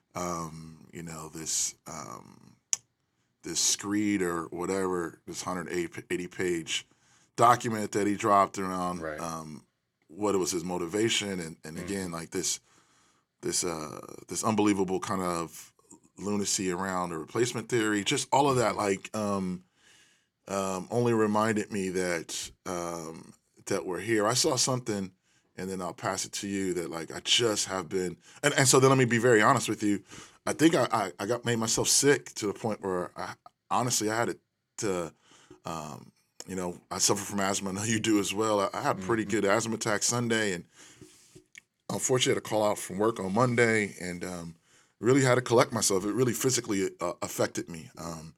um, you know, this, um, this screed or whatever, this 180 page document that he dropped around, right. um, what it was his motivation. And, and again, mm-hmm. like this, this, uh, this unbelievable kind of lunacy around a replacement theory, just all of that, mm-hmm. like, um, um, only reminded me that um that we're here. I saw something and then I'll pass it to you that like I just have been and, and so then let me be very honest with you. I think I i got made myself sick to the point where I honestly I had it to um you know, I suffer from asthma, I know you do as well. I, I had a mm-hmm. pretty good asthma attack Sunday and unfortunately I had a call out from work on Monday and um Really had to collect myself. It really physically uh, affected me. Um,